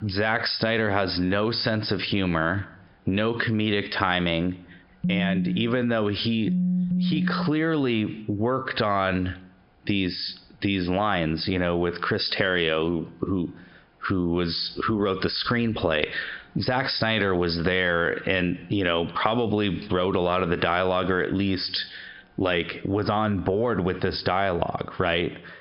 Zack Snyder has no sense of humor, no comedic timing, and even though he, he clearly worked on these, these lines, you know, with Chris Terrio, who, who, was, who wrote the screenplay, Zack Snyder was there, and you know, probably wrote a lot of the dialogue, or at least like was on board with this dialogue, right?